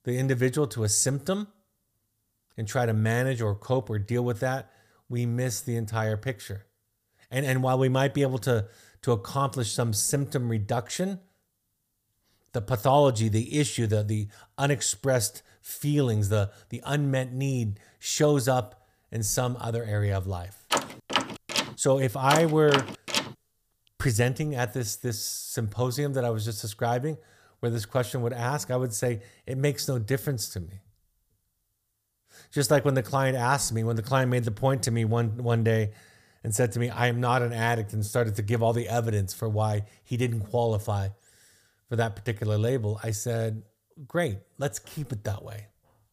the individual to a symptom and try to manage or cope or deal with that, we miss the entire picture. And, and while we might be able to, to accomplish some symptom reduction, the pathology, the issue, the, the unexpressed feelings, the, the unmet need shows up in some other area of life. So if I were presenting at this this symposium that I was just describing where this question would ask I would say it makes no difference to me. Just like when the client asked me when the client made the point to me one one day and said to me I am not an addict and started to give all the evidence for why he didn't qualify for that particular label I said great let's keep it that way.